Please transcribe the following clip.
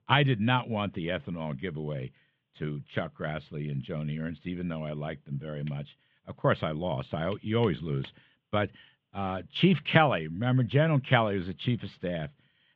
I did not want the ethanol giveaway to Chuck Grassley and Joni Ernst, even though I liked them very much. Of course, I lost. I you always lose, but. Uh, chief Kelly, remember General Kelly was the chief of staff,